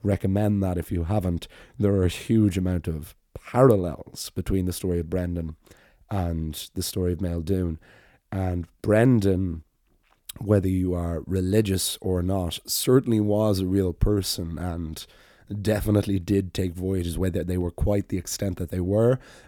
recommend that if you haven't. there are a huge amount of parallels between the story of brendan and the story of Mael Dune. and brendan, whether you are religious or not, certainly was a real person and definitely did take voyages. whether they were quite the extent that they were